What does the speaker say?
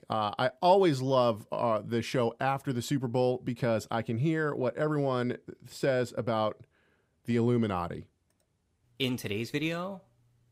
Uh, I always love uh, the show after the Super Bowl because I can hear what everyone says about the Illuminati. In today's video,